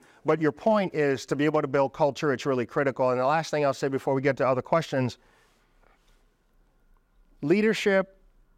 but your point is to be able to build culture it's really critical and the last thing i'll say before we get to other questions leadership